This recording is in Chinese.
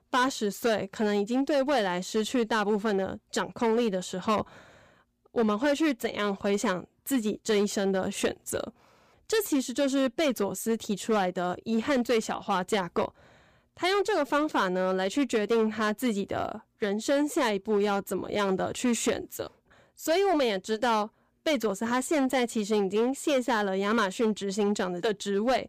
八十岁，可能已经对未来失去大部分的掌控力的时候，我们会去怎样回想自己这一生的选择？这其实就是贝佐斯提出来的遗憾最小化架构。他用这个方法呢，来去决定他自己的人生下一步要怎么样的去选择。所以我们也知道，贝佐斯他现在其实已经卸下了亚马逊执行长的的职位